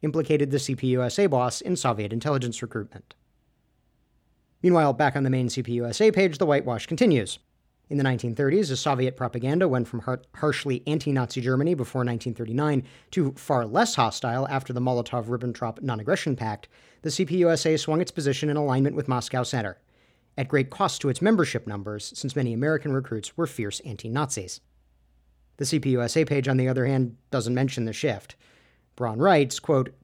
implicated the CPUSA boss in Soviet intelligence recruitment. Meanwhile, back on the main CPUSA page, the whitewash continues. In the 1930s, as Soviet propaganda went from harshly anti Nazi Germany before 1939 to far less hostile after the Molotov Ribbentrop Non Aggression Pact, the CPUSA swung its position in alignment with Moscow Center, at great cost to its membership numbers, since many American recruits were fierce anti Nazis. The CPUSA page, on the other hand, doesn't mention the shift. Braun writes quote,